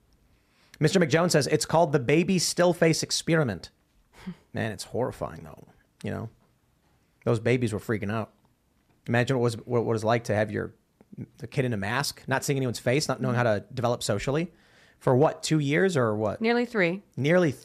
Mr. McJones says it's called the baby still face experiment. Man, it's horrifying though. You know." Those babies were freaking out. Imagine what, was, what it was like to have your the kid in a mask, not seeing anyone's face, not knowing mm-hmm. how to develop socially for what, two years or what? Nearly three. Nearly